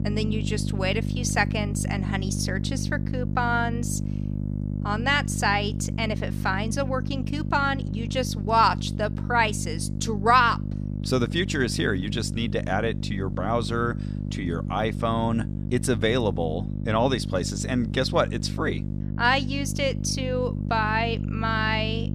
And then you just wait a few seconds, and honey searches for coupons on that site. And if it finds a working coupon, you just watch the prices drop. So the future is here. You just need to add it to your browser, to your iPhone. It's available in all these places. And guess what? It's free. I used it to buy my